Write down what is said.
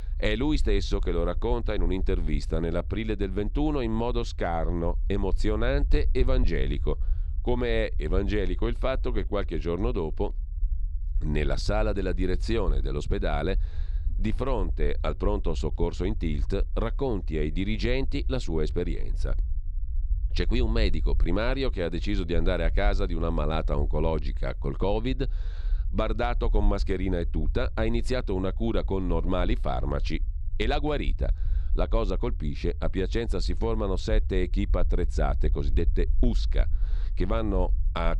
È lui stesso che lo racconta in un'intervista nell'aprile del 21 in modo scarno, emozionante, evangelico, come è evangelico il fatto che qualche giorno dopo, nella sala della direzione dell'ospedale, di fronte al pronto soccorso in tilt, racconti ai dirigenti la sua esperienza. C'è qui un medico primario che ha deciso di andare a casa di una malata oncologica col Covid. Bardato con mascherina e tuta ha iniziato una cura con normali farmaci e l'ha guarita. La cosa colpisce: a Piacenza si formano sette equipa attrezzate, cosiddette USCA, che vanno a